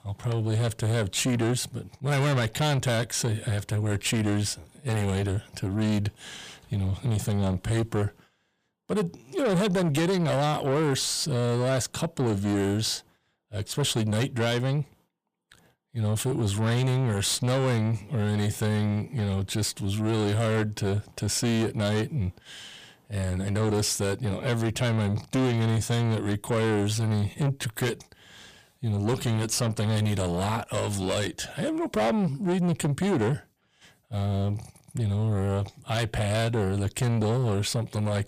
i'll probably have to have cheaters but when i wear my contacts i have to wear cheaters anyway to, to read you know anything on paper but it you know it had been getting a lot worse uh, the last couple of years especially night driving you know, if it was raining or snowing or anything, you know, it just was really hard to, to see at night. and and i noticed that, you know, every time i'm doing anything that requires any intricate, you know, looking at something, i need a lot of light. i have no problem reading the computer, um, you know, or a ipad or the kindle or something